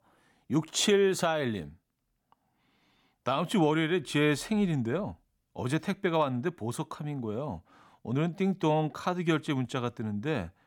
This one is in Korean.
6741님, 다음 주 월요일에 제 생일인데요. 어제 택배가 왔는데 보석함인 거예요. 오늘은 띵동 카드 결제 문자가 뜨는데.